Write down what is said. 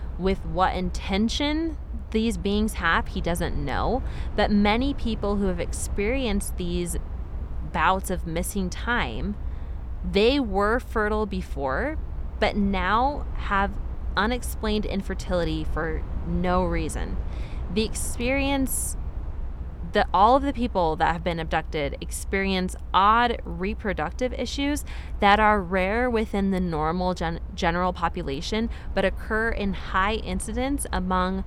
With what intention these beings have, he doesn't know. But many people who have experienced these bouts of missing time—they were fertile before, but now have unexplained infertility for no reason. The experience. That all of the people that have been abducted experience odd reproductive issues that are rare within the normal gen, general population, but occur in high incidence among